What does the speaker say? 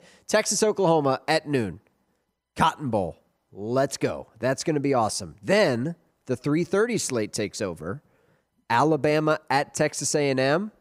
Texas-Oklahoma at noon. Cotton Bowl. Let's go. That's going to be awesome. Then, the 330 slate takes over. Alabama at Texas A&M. Hmm?